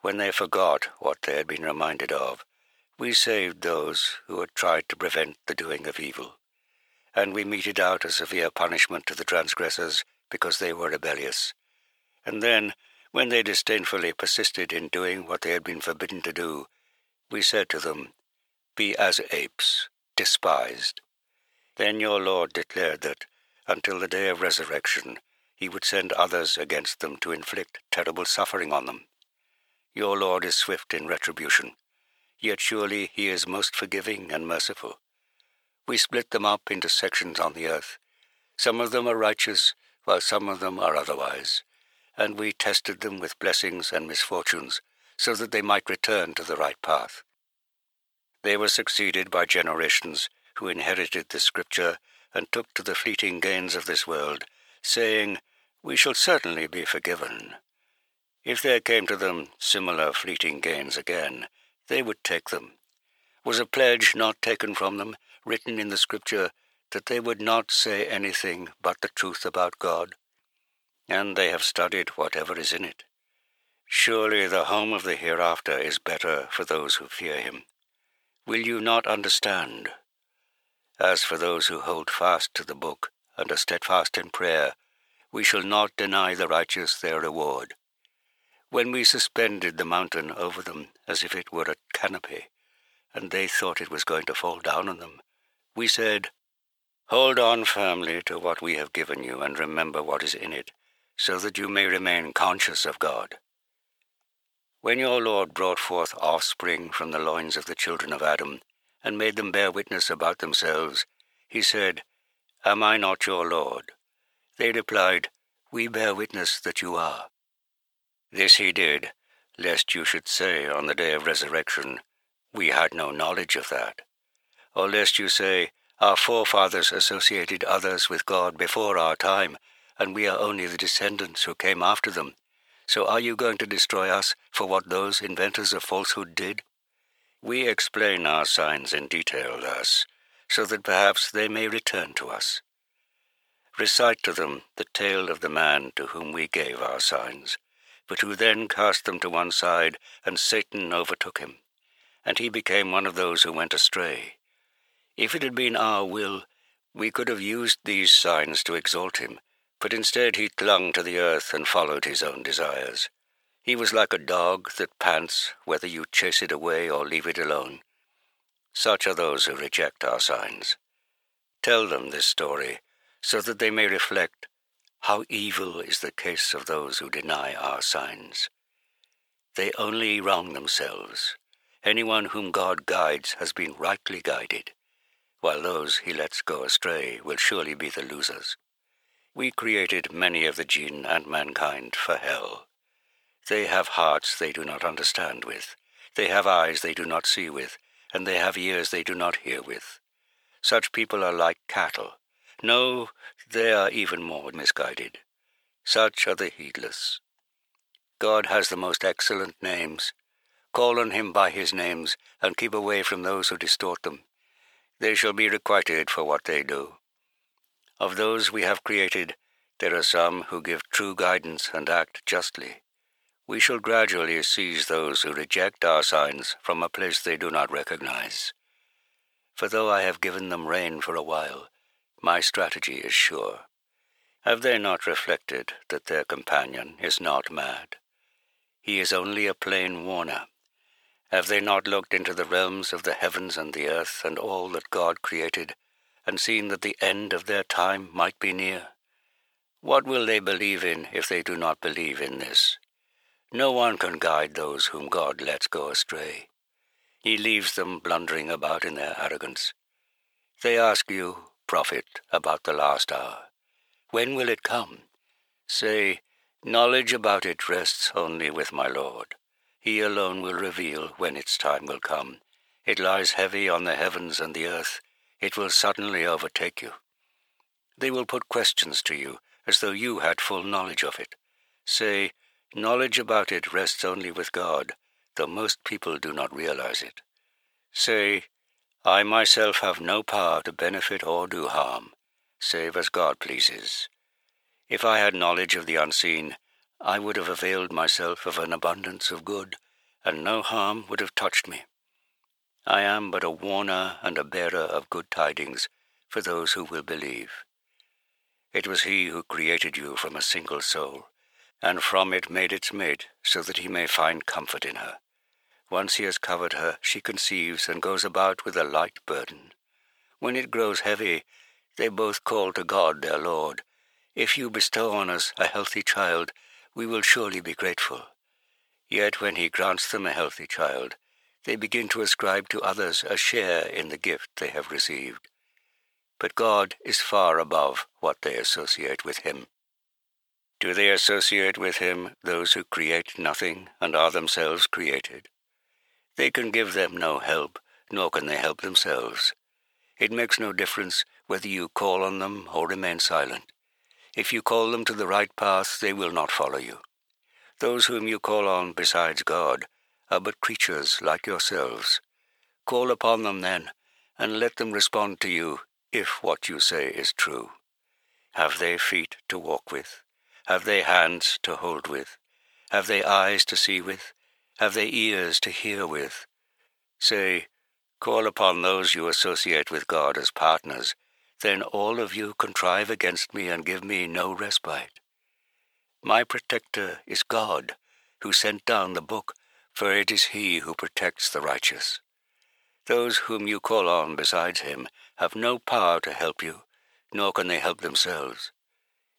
when they forgot what they had been reminded of, we saved those who had tried to prevent the doing of evil, and we meted out a severe punishment to the transgressors because they were rebellious, and then, when they disdainfully persisted in doing what they had been forbidden to do, we said to them, Be as apes, despised. Then your Lord declared that, until the day of resurrection, he would send others against them to inflict terrible suffering on them. Your Lord is swift in retribution, yet surely he is most forgiving and merciful. We split them up into sections on the earth. Some of them are righteous, while some of them are otherwise. And we tested them with blessings and misfortunes, so that they might return to the right path. They were succeeded by generations who inherited the Scripture and took to the fleeting gains of this world, saying, We shall certainly be forgiven. If there came to them similar fleeting gains again, they would take them. Was a pledge not taken from them, written in the Scripture, that they would not say anything but the truth about God? and they have studied whatever is in it. Surely the home of the hereafter is better for those who fear him. Will you not understand? As for those who hold fast to the book and are steadfast in prayer, we shall not deny the righteous their reward. When we suspended the mountain over them as if it were a canopy, and they thought it was going to fall down on them, we said, Hold on firmly to what we have given you and remember what is in it so that you may remain conscious of God. When your Lord brought forth offspring from the loins of the children of Adam, and made them bear witness about themselves, he said, Am I not your Lord? They replied, We bear witness that you are. This he did, lest you should say on the day of resurrection, We had no knowledge of that. Or lest you say, Our forefathers associated others with God before our time, and we are only the descendants who came after them. So are you going to destroy us for what those inventors of falsehood did? We explain our signs in detail thus, so that perhaps they may return to us. Recite to them the tale of the man to whom we gave our signs, but who then cast them to one side, and Satan overtook him, and he became one of those who went astray. If it had been our will, we could have used these signs to exalt him. But instead he clung to the earth and followed his own desires. He was like a dog that pants whether you chase it away or leave it alone. Such are those who reject our signs. Tell them this story so that they may reflect how evil is the case of those who deny our signs. They only wrong themselves. Anyone whom God guides has been rightly guided, while those he lets go astray will surely be the losers. We created many of the jinn and mankind for hell. They have hearts they do not understand with, they have eyes they do not see with, and they have ears they do not hear with. Such people are like cattle. No, they are even more misguided. Such are the heedless. God has the most excellent names. Call on him by his names and keep away from those who distort them. They shall be requited for what they do. Of those we have created there are some who give true guidance and act justly we shall gradually seize those who reject our signs from a place they do not recognize for though i have given them rain for a while my strategy is sure have they not reflected that their companion is not mad he is only a plain warner have they not looked into the realms of the heavens and the earth and all that god created and seen that the end of their time might be near? What will they believe in if they do not believe in this? No one can guide those whom God lets go astray. He leaves them blundering about in their arrogance. They ask you, prophet, about the last hour. When will it come? Say, Knowledge about it rests only with my Lord. He alone will reveal when its time will come. It lies heavy on the heavens and the earth it will suddenly overtake you. They will put questions to you as though you had full knowledge of it. Say, Knowledge about it rests only with God, though most people do not realize it. Say, I myself have no power to benefit or do harm, save as God pleases. If I had knowledge of the unseen, I would have availed myself of an abundance of good, and no harm would have touched me. I am but a warner and a bearer of good tidings for those who will believe. It was He who created you from a single soul, and from it made its mate, so that He may find comfort in her. Once He has covered her, she conceives and goes about with a light burden. When it grows heavy, they both call to God, their Lord, If you bestow on us a healthy child, we will surely be grateful. Yet when He grants them a healthy child, they begin to ascribe to others a share in the gift they have received. But God is far above what they associate with Him. Do they associate with Him those who create nothing and are themselves created? They can give them no help, nor can they help themselves. It makes no difference whether you call on them or remain silent. If you call them to the right path, they will not follow you. Those whom you call on besides God, are but creatures like yourselves. Call upon them, then, and let them respond to you if what you say is true. Have they feet to walk with? Have they hands to hold with? Have they eyes to see with? Have they ears to hear with? Say, Call upon those you associate with God as partners, then all of you contrive against me and give me no respite. My protector is God, who sent down the book. For it is he who protects the righteous. Those whom you call on besides him have no power to help you, nor can they help themselves.